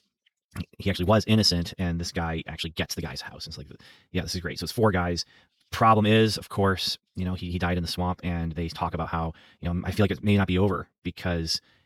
He actually was innocent, and this guy actually gets the guy's house. and It's like, yeah, this is great. So it's four guys. Problem is, of course, you know, he he died in the swamp, and they talk about how, you know, I feel like it may not be over because